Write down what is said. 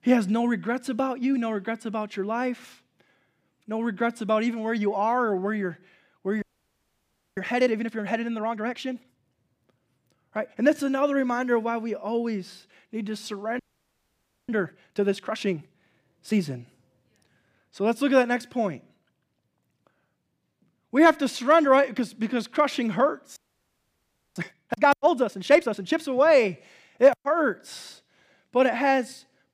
He has no regrets about you, no regrets about your life, no regrets about even where you are or where you're, where you're headed, even if you're headed in the wrong direction. right? And that's another reminder of why we always need to surrender to this crushing season. So let's look at that next point. We have to surrender, right? Because because crushing hurts. As God holds us and shapes us and chips away, it hurts, but it has